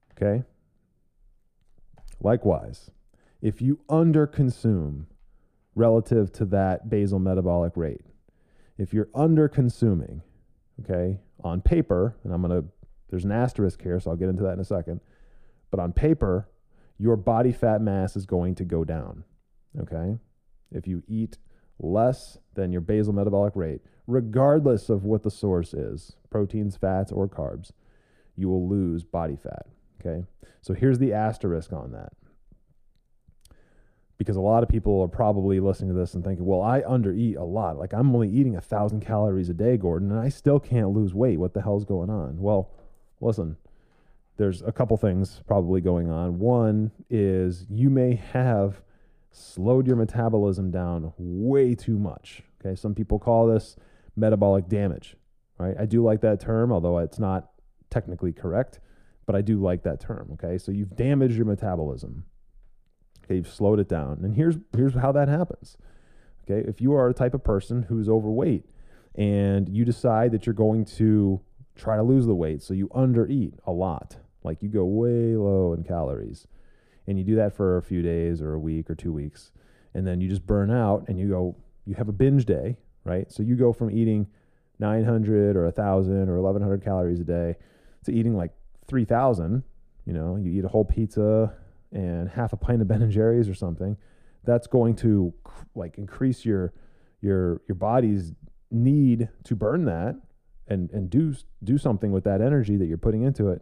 Okay. Likewise, if you under consume relative to that basal metabolic rate, if you're under consuming, okay, on paper, and I'm going to, there's an asterisk here, so I'll get into that in a second, but on paper, your body fat mass is going to go down. Okay. If you eat less than your basal metabolic rate, regardless of what the source is proteins, fats, or carbs. You will lose body fat. Okay. So here's the asterisk on that. Because a lot of people are probably listening to this and thinking, well, I under eat a lot. Like I'm only eating a thousand calories a day, Gordon, and I still can't lose weight. What the hell's going on? Well, listen, there's a couple things probably going on. One is you may have slowed your metabolism down way too much. Okay. Some people call this metabolic damage. Right? I do like that term, although it's not. Technically correct, but I do like that term. Okay, so you've damaged your metabolism. Okay, you've slowed it down, and here's here's how that happens. Okay, if you are a type of person who's overweight, and you decide that you're going to try to lose the weight, so you under eat a lot, like you go way low in calories, and you do that for a few days or a week or two weeks, and then you just burn out, and you go you have a binge day, right? So you go from eating 900 or a thousand or 1100 calories a day to eating like 3000, you know, you eat a whole pizza and half a pint of Ben & Jerry's or something. That's going to cr- like increase your your your body's need to burn that and and do, do something with that energy that you're putting into it.